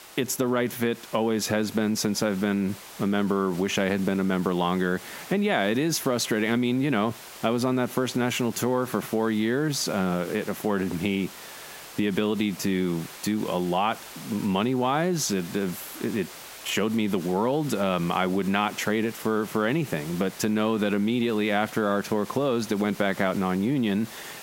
it's the right fit always has been since I've been a member, wish I had been a member longer. And yeah, it is frustrating. I mean, you know, I was on that first national tour for 4 years. Uh, it afforded me the ability to do a lot money-wise. It it, it showed me the world, um, I would not trade it for for anything. But to know that immediately after our tour closed, it went back out non union